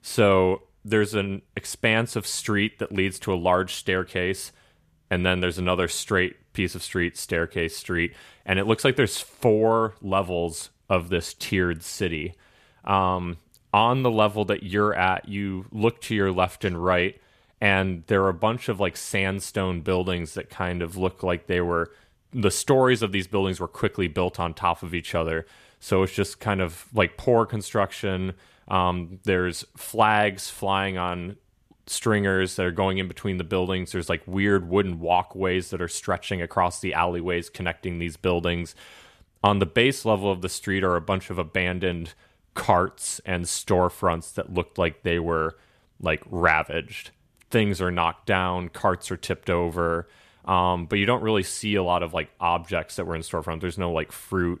so there's an expanse of street that leads to a large staircase and then there's another straight piece of street staircase street and it looks like there's four levels of this tiered city um, on the level that you're at you look to your left and right and there are a bunch of like sandstone buildings that kind of look like they were, the stories of these buildings were quickly built on top of each other, so it's just kind of like poor construction. Um, there's flags flying on stringers that are going in between the buildings. There's like weird wooden walkways that are stretching across the alleyways connecting these buildings. On the base level of the street are a bunch of abandoned carts and storefronts that looked like they were like ravaged. Things are knocked down, carts are tipped over. Um, but you don't really see a lot of like objects that were in storefront. There's no like fruit